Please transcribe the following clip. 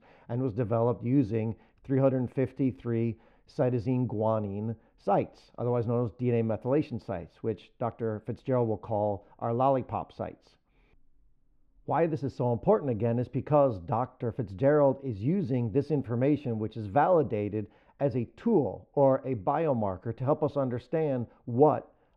and was developed using 353 cytosine guanine sites, otherwise known as DNA methylation sites, which Dr. Fitzgerald will call our lollipop sites. Why this is so important again is because Dr. Fitzgerald is using this information, which is validated as a tool or a biomarker to help us understand what.